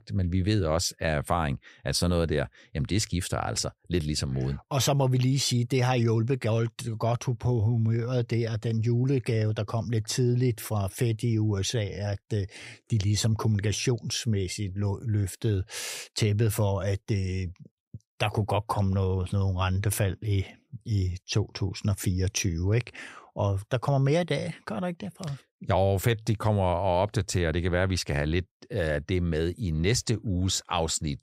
Men vi ved også, at faren at sådan noget der, jamen det skifter altså lidt ligesom moden. Og så må vi lige sige, det har hjulpet godt, godt på humøret, det er den julegave, der kom lidt tidligt fra Fed i USA, at de ligesom kommunikationsmæssigt løftede tæppet for, at der kunne godt komme noget, nogle rentefald i, i 2024, ikke? Og der kommer mere i dag, gør der ikke derfor. Ja, fedt. de kommer at opdatere, det kan være, at vi skal have lidt af det med i næste uges afsnit